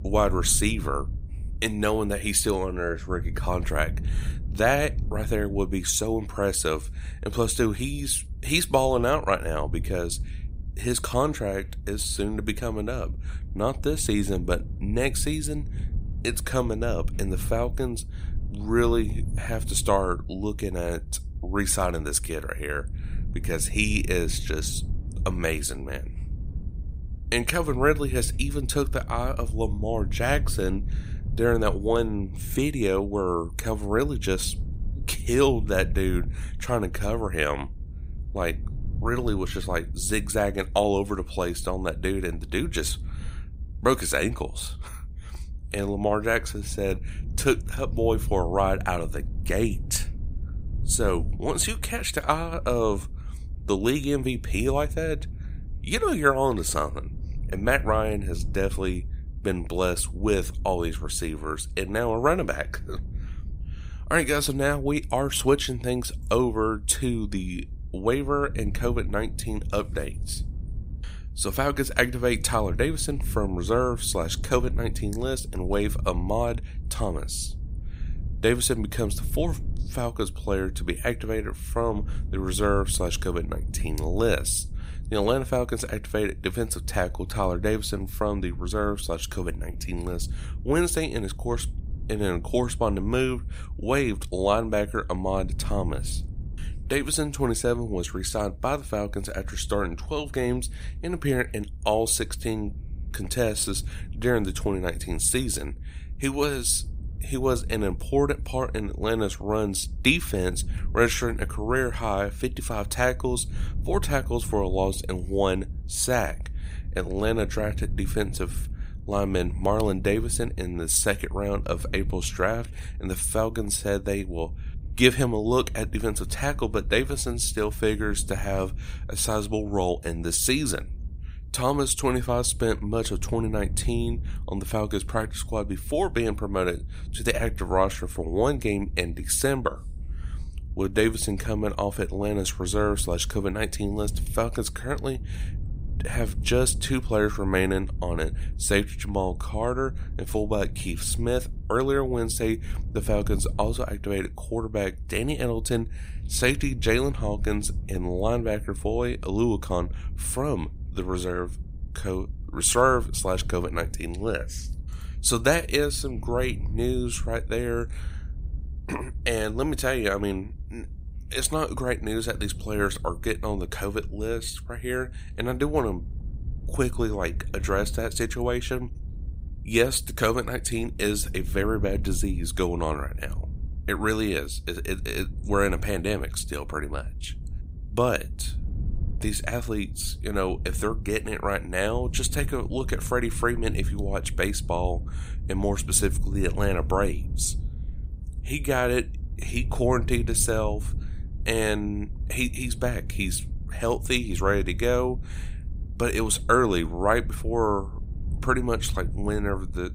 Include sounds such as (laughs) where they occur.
wide receiver, and knowing that he's still under his rookie contract, that right there would be so impressive. And plus, too, he's he's balling out right now because his contract is soon to be coming up. Not this season, but next season, it's coming up, and the Falcons really have to start looking at resigning this kid right here because he is just amazing man and kevin ridley has even took the eye of lamar jackson during that one video where kevin ridley just killed that dude trying to cover him like ridley was just like zigzagging all over the place on that dude and the dude just broke his ankles (laughs) and lamar jackson said took that boy for a ride out of the gate so once you catch the eye of the league MVP, like that, you know, you're on to something. And Matt Ryan has definitely been blessed with all these receivers and now a running back. (laughs) all right, guys, so now we are switching things over to the waiver and COVID 19 updates. So, Falcons activate Tyler Davison from reserve slash COVID 19 list and wave Ahmad Thomas. Davison becomes the fourth. Falcons player to be activated from the reserve slash COVID nineteen list. The Atlanta Falcons activated defensive tackle Tyler Davison from the Reserve slash COVID nineteen list. Wednesday in his course in a corresponding move waived linebacker Ahmad Thomas. Davison, twenty seven was re signed by the Falcons after starting twelve games and appearing in all sixteen contests during the twenty nineteen season. He was he was an important part in Atlanta's run's defense, registering a career high fifty-five tackles, four tackles for a loss, and one sack. Atlanta drafted defensive lineman Marlon Davison in the second round of April's draft, and the Falcons said they will give him a look at defensive tackle. But Davison still figures to have a sizable role in this season. Thomas 25 spent much of 2019 on the Falcons practice squad before being promoted to the active roster for one game in December. With Davison coming off Atlantis Reserve slash COVID-19 list, the Falcons currently have just two players remaining on it. Safety Jamal Carter and fullback Keith Smith. Earlier Wednesday, the Falcons also activated quarterback Danny Edelton, safety Jalen Hawkins, and linebacker Foy Aluakon from the reserve, co- reserve slash COVID nineteen list. So that is some great news right there. (clears throat) and let me tell you, I mean, it's not great news that these players are getting on the COVID list right here. And I do want to quickly like address that situation. Yes, the COVID nineteen is a very bad disease going on right now. It really is. It it, it we're in a pandemic still pretty much, but. These athletes you know if they're getting it right now just take a look at Freddie Freeman if you watch baseball and more specifically the Atlanta Braves he got it he quarantined himself and he he's back he's healthy he's ready to go but it was early right before pretty much like whenever the